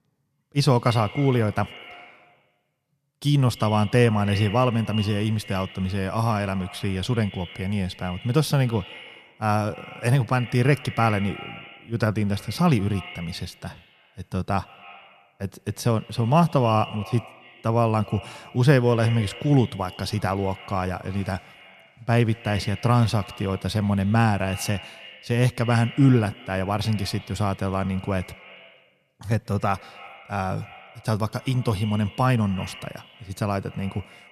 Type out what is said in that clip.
iso kasa kuulijoita, kiinnostavaan teemaan esiin valmentamiseen ja ihmisten auttamiseen aha-elämyksiin ja sudenkuoppiin ja niin edespäin, mutta me tossa niinku, äh, ennen kuin painettiin rekki päälle, niin juteltiin tästä saliyrittämisestä, et tota, et, et se, on, se on mahtavaa, mutta tavallaan kun usein voi olla esimerkiksi kulut vaikka sitä luokkaa ja, ja niitä päivittäisiä transaktioita, semmoinen määrä, että se, se ehkä vähän yllättää ja varsinkin sitten jos ajatellaan, niinku, että et tota, äh, että sä oot vaikka intohimoinen painonnostaja, ja sit sä laitat